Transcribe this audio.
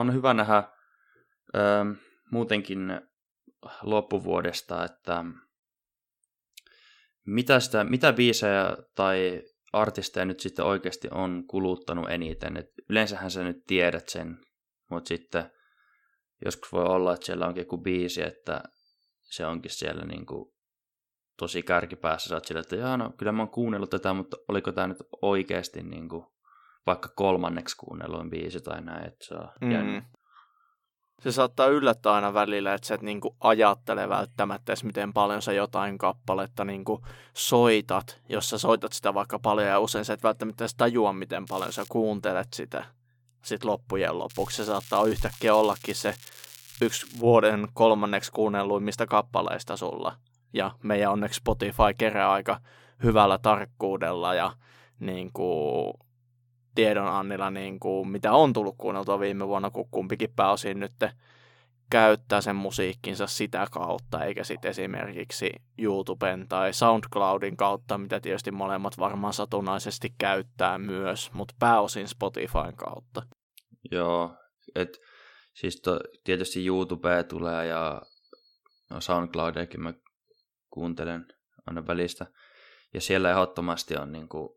hyvä nähdä ää, muutenkin loppuvuodesta, että mitä, sitä, mitä biisejä tai artisteja nyt sitten oikeasti on kuluttanut eniten. Et yleensähän sä nyt tiedät sen, mutta sitten joskus voi olla, että siellä onkin joku biisi, että se onkin siellä niinku tosi kärkipäässä. Sä oot sille, että että no, kyllä mä oon kuunnellut tätä, mutta oliko tämä nyt oikeasti niinku vaikka kolmanneksi kuunnelluin biisi tai näin. Että se on se saattaa yllättää aina välillä, että sä et niin ajattelee välttämättä, edes, miten paljon sä jotain kappaletta niin soitat, jos sä soitat sitä vaikka paljon ja usein sä et välttämättä edes tajua, miten paljon sä kuuntelet sitä. Sitten loppujen lopuksi se saattaa yhtäkkiä ollakin se yksi vuoden kolmanneksi kuunnelluimmista kappaleista sulla. Ja meidän onneksi Spotify kerää aika hyvällä tarkkuudella ja niinku tiedon annilla, niin kuin, mitä on tullut kuunneltua viime vuonna, kun kumpikin pääosin nyt käyttää sen musiikkinsa sitä kautta, eikä sitten esimerkiksi YouTuben tai SoundCloudin kautta, mitä tietysti molemmat varmaan satunnaisesti käyttää myös, mutta pääosin Spotifyn kautta. Joo, et, siis to, tietysti YouTube tulee ja no SoundCloudekin mä kuuntelen aina välistä, ja siellä ehdottomasti on niinku,